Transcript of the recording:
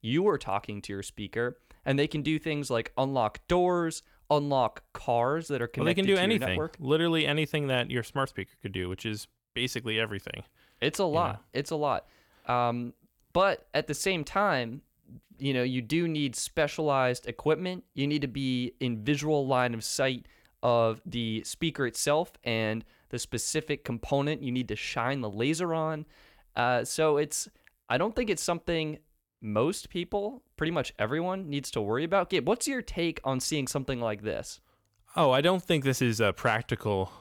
you were talking to your speaker and they can do things like unlock doors unlock cars that are connected well, they can do to anything, literally anything that your smart speaker could do which is basically everything it's a lot yeah. it's a lot um, but at the same time you know, you do need specialized equipment. You need to be in visual line of sight of the speaker itself and the specific component you need to shine the laser on. Uh, so it's, I don't think it's something most people, pretty much everyone needs to worry about. Gabe, what's your take on seeing something like this? Oh, I don't think this is a practical,